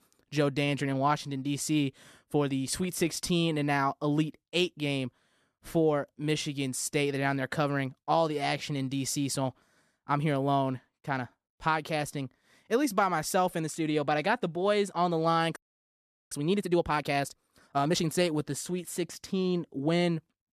Joe Dandrin in Washington, D.C. for the Sweet 16 and now Elite 8 game. For Michigan State, they're down there covering all the action in D.C. So I'm here alone, kind of podcasting, at least by myself in the studio. But I got the boys on the line because we needed to do a podcast. Uh, Michigan State with the Sweet 16 win